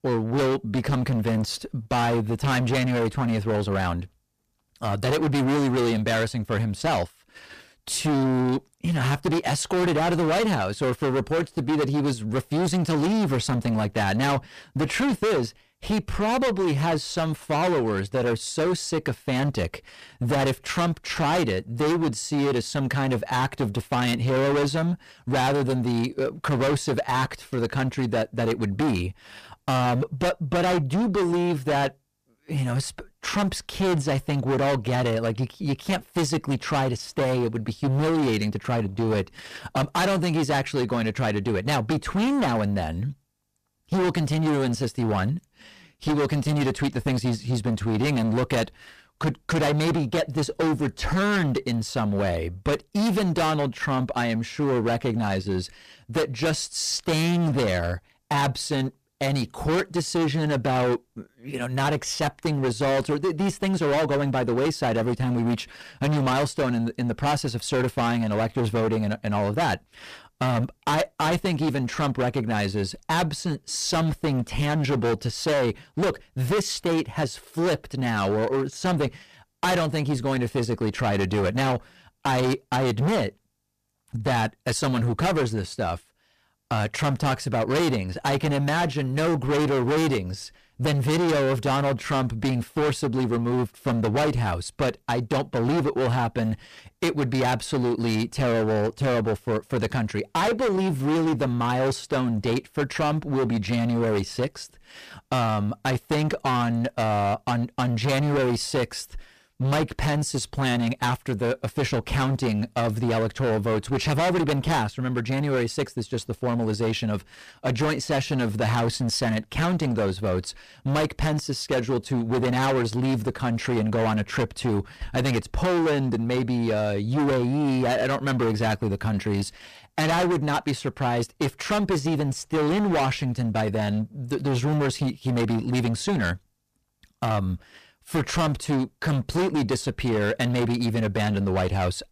or will become convinced by the time january 20th rolls around uh, that it would be really really embarrassing for himself to you know have to be escorted out of the white house or for reports to be that he was refusing to leave or something like that now the truth is he probably has some followers that are so sycophantic that if Trump tried it, they would see it as some kind of act of defiant heroism rather than the corrosive act for the country that that it would be. Um, but but I do believe that you know Trump's kids, I think, would all get it. Like you, you can't physically try to stay; it would be humiliating to try to do it. Um, I don't think he's actually going to try to do it now. Between now and then, he will continue to insist he won. He will continue to tweet the things he's, he's been tweeting and look at could could I maybe get this overturned in some way? But even Donald Trump, I am sure, recognizes that just staying there absent any court decision about you know not accepting results or th- these things are all going by the wayside every time we reach a new milestone in the, in the process of certifying and electors voting and, and all of that. Um, I, I think even Trump recognizes absent something tangible to say, look, this state has flipped now or, or something. I don't think he's going to physically try to do it. Now, I, I admit that as someone who covers this stuff, uh, Trump talks about ratings. I can imagine no greater ratings. Than video of Donald Trump being forcibly removed from the White House, but I don't believe it will happen. It would be absolutely terrible, terrible for, for the country. I believe really the milestone date for Trump will be January sixth. Um, I think on uh, on, on January sixth Mike Pence is planning after the official counting of the electoral votes, which have already been cast. Remember, January 6th is just the formalization of a joint session of the House and Senate counting those votes. Mike Pence is scheduled to, within hours, leave the country and go on a trip to, I think it's Poland and maybe uh, UAE. I don't remember exactly the countries. And I would not be surprised if Trump is even still in Washington by then. Th- there's rumors he-, he may be leaving sooner. Um, for Trump to completely disappear and maybe even abandon the White House,